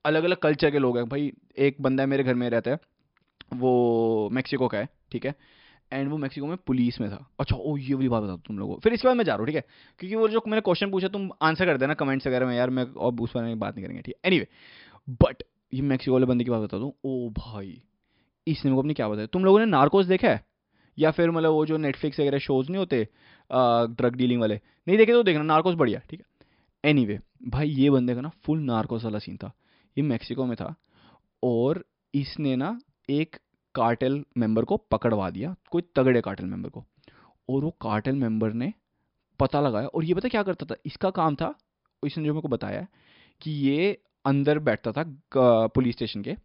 अलग अलग कल्चर के लोग हैं भाई एक बंदा मेरे घर में रहता है वो मैक्सिको का है ठीक है एंड वो मेक्सिको में पुलिस में था अच्छा ओ ये वो बात बताऊँ तुम लोगों फिर इसी बात मैं जा रहा हूँ ठीक है क्योंकि वो जो मैंने क्वेश्चन पूछा तुम आंसर कर दे कमेंट्स वगैरह में यार मैं और उस पर बात नहीं करेंगे ठीक है एनी बट ये मैक्सिको वाले बंदे की बात बता दो ओ भाई इसने मुझे अपने क्या बताया तुम लोगों ने नारकोस देखा है या फिर मतलब वो जो नेटफ्लिक्स वगैरह शोज नहीं होते ड्रग डीलिंग वाले नहीं देखे तो देखना नार्कोस बढ़िया ठीक है एनी वे भाई ये बंदे का ना फुल नार्कोस वाला सीन था ये मैक्सिको में था और इसने ना एक कार्टेल मेंबर को पकड़वा दिया कोई तगड़े कार्टेल मेंबर को और वो कार्टेल मेंबर ने पता लगाया और ये पता क्या करता था इसका काम था इसने जो मेरे को बताया कि ये अंदर बैठता था पुलिस स्टेशन के